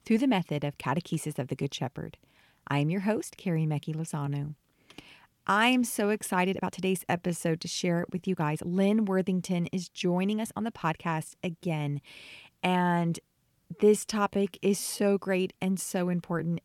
through the method of catechesis of the Good Shepherd. I am your host, Carrie Mecki Lozano. I am so excited about today's episode to share it with you guys. Lynn Worthington is joining us on the podcast again, and. This topic is so great and so important,